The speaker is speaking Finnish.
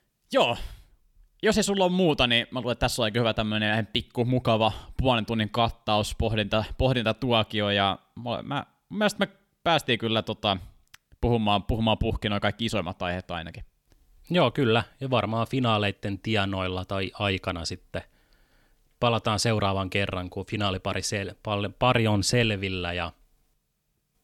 joo. Jos ei sulla on muuta, niin mä luulen, että tässä on aika hyvä tämmöinen pikku mukava puolen tunnin kattaus, pohdinta, pohdinta tuokio, Ja mä, mä, mä, mä, päästiin kyllä tota, puhumaan, puhumaan puhkiin, noin kaikki isoimmat aiheet ainakin. Joo, kyllä. Ja varmaan finaaleiden tienoilla tai aikana sitten palataan seuraavan kerran, kun finaalipari sel- pari on selvillä. Ja